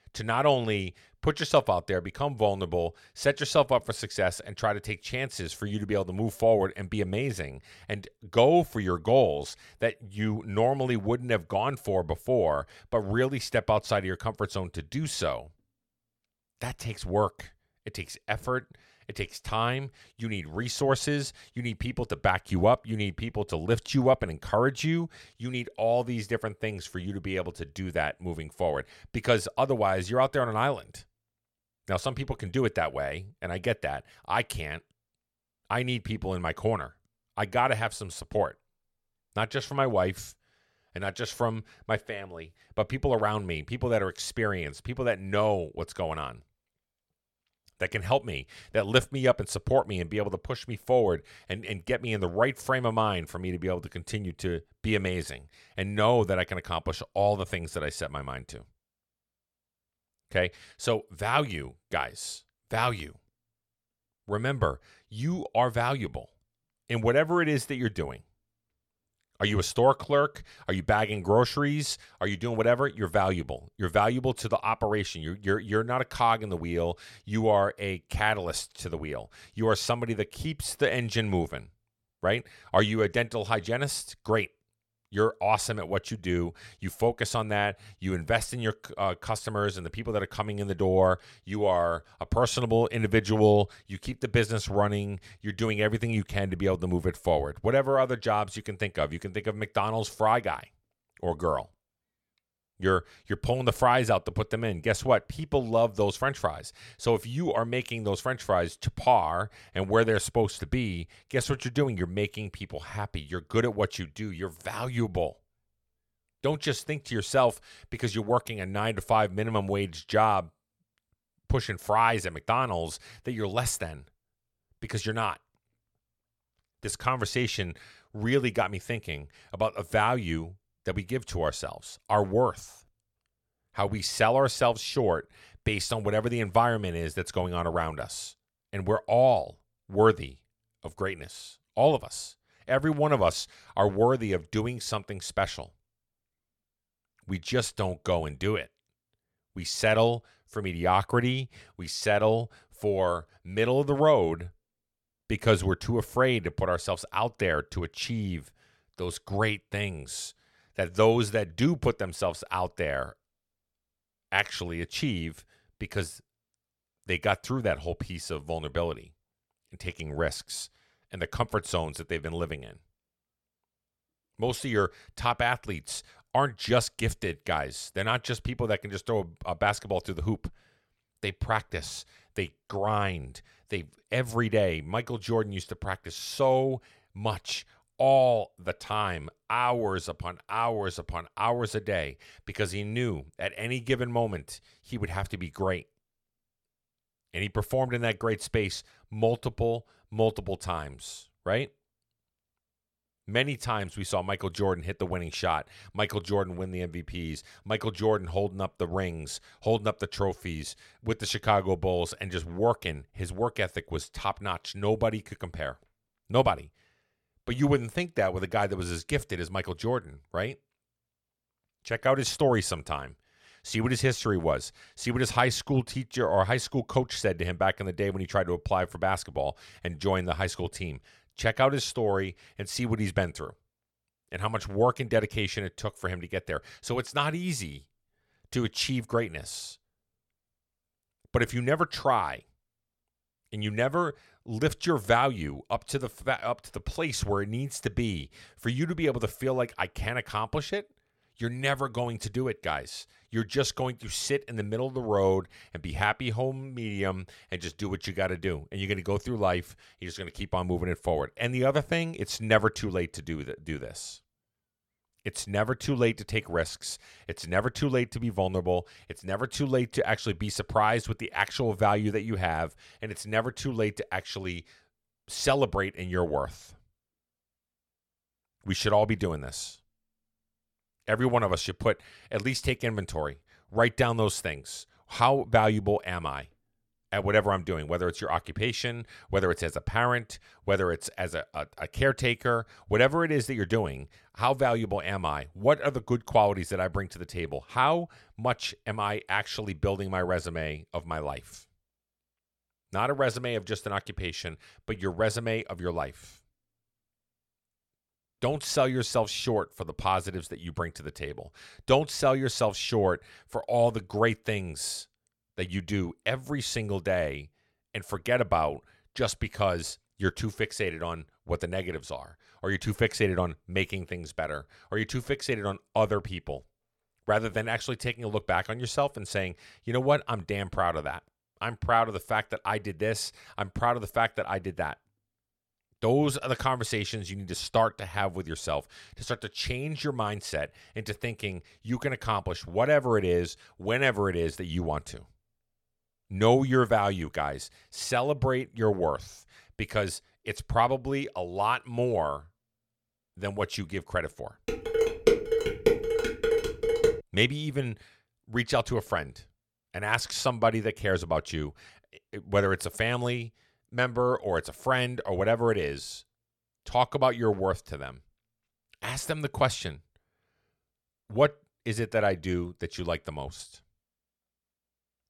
To not only put yourself out there, become vulnerable, set yourself up for success, and try to take chances for you to be able to move forward and be amazing and go for your goals that you normally wouldn't have gone for before, but really step outside of your comfort zone to do so. That takes work, it takes effort. It takes time. You need resources. You need people to back you up. You need people to lift you up and encourage you. You need all these different things for you to be able to do that moving forward because otherwise you're out there on an island. Now, some people can do it that way, and I get that. I can't. I need people in my corner. I got to have some support, not just from my wife and not just from my family, but people around me, people that are experienced, people that know what's going on. That can help me, that lift me up and support me and be able to push me forward and, and get me in the right frame of mind for me to be able to continue to be amazing and know that I can accomplish all the things that I set my mind to. Okay. So, value, guys, value. Remember, you are valuable in whatever it is that you're doing. Are you a store clerk? Are you bagging groceries? Are you doing whatever? You're valuable. You're valuable to the operation. You're, you're, you're not a cog in the wheel. You are a catalyst to the wheel. You are somebody that keeps the engine moving, right? Are you a dental hygienist? Great. You're awesome at what you do. You focus on that. You invest in your uh, customers and the people that are coming in the door. You are a personable individual. You keep the business running. You're doing everything you can to be able to move it forward. Whatever other jobs you can think of, you can think of McDonald's fry guy or girl. You're, you're pulling the fries out to put them in. Guess what? People love those french fries. So, if you are making those french fries to par and where they're supposed to be, guess what you're doing? You're making people happy. You're good at what you do, you're valuable. Don't just think to yourself because you're working a nine to five minimum wage job pushing fries at McDonald's that you're less than because you're not. This conversation really got me thinking about a value. That we give to ourselves, our worth, how we sell ourselves short based on whatever the environment is that's going on around us. And we're all worthy of greatness. All of us, every one of us, are worthy of doing something special. We just don't go and do it. We settle for mediocrity. We settle for middle of the road because we're too afraid to put ourselves out there to achieve those great things. That those that do put themselves out there actually achieve because they got through that whole piece of vulnerability and taking risks and the comfort zones that they've been living in. Most of your top athletes aren't just gifted guys, they're not just people that can just throw a, a basketball through the hoop. They practice, they grind, they every day. Michael Jordan used to practice so much. All the time, hours upon hours upon hours a day, because he knew at any given moment he would have to be great. And he performed in that great space multiple, multiple times, right? Many times we saw Michael Jordan hit the winning shot, Michael Jordan win the MVPs, Michael Jordan holding up the rings, holding up the trophies with the Chicago Bulls, and just working. His work ethic was top notch. Nobody could compare. Nobody. But you wouldn't think that with a guy that was as gifted as Michael Jordan, right? Check out his story sometime. See what his history was. See what his high school teacher or high school coach said to him back in the day when he tried to apply for basketball and join the high school team. Check out his story and see what he's been through and how much work and dedication it took for him to get there. So it's not easy to achieve greatness. But if you never try, and you never lift your value up to the fa- up to the place where it needs to be for you to be able to feel like i can accomplish it you're never going to do it guys you're just going to sit in the middle of the road and be happy home medium and just do what you got to do and you're going to go through life you're just going to keep on moving it forward and the other thing it's never too late to do th- do this it's never too late to take risks. It's never too late to be vulnerable. It's never too late to actually be surprised with the actual value that you have. And it's never too late to actually celebrate in your worth. We should all be doing this. Every one of us should put, at least take inventory, write down those things. How valuable am I? At whatever I'm doing, whether it's your occupation, whether it's as a parent, whether it's as a, a, a caretaker, whatever it is that you're doing, how valuable am I? What are the good qualities that I bring to the table? How much am I actually building my resume of my life? Not a resume of just an occupation, but your resume of your life. Don't sell yourself short for the positives that you bring to the table. Don't sell yourself short for all the great things. That you do every single day and forget about just because you're too fixated on what the negatives are, or you're too fixated on making things better, or you're too fixated on other people, rather than actually taking a look back on yourself and saying, you know what? I'm damn proud of that. I'm proud of the fact that I did this. I'm proud of the fact that I did that. Those are the conversations you need to start to have with yourself to start to change your mindset into thinking you can accomplish whatever it is whenever it is that you want to. Know your value, guys. Celebrate your worth because it's probably a lot more than what you give credit for. Maybe even reach out to a friend and ask somebody that cares about you, whether it's a family member or it's a friend or whatever it is. Talk about your worth to them. Ask them the question What is it that I do that you like the most?